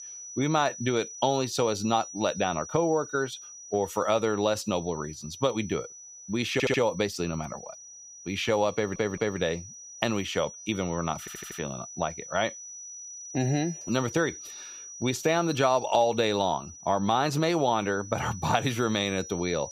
We might do it only so as not let down our coworkers or for other less noble reasons, but we do it. We show up basically no matter what. We show up every day, and we show up even when we're not feeling like it. Right. Mm-hmm. Number three. We stay on the job all day long. Our minds may wander, but our bodies remain at the wheel.